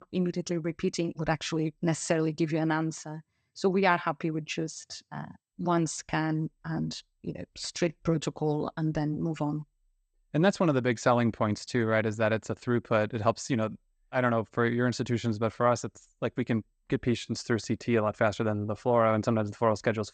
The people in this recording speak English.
immediately repeating would actually necessarily give you an answer so we are happy with just uh, one scan and you know strict protocol and then move on and that's one of the big selling points too, right? Is that it's a throughput. It helps, you know, I don't know for your institutions, but for us, it's like we can get patients through CT a lot faster than the flora. And sometimes the floral schedule is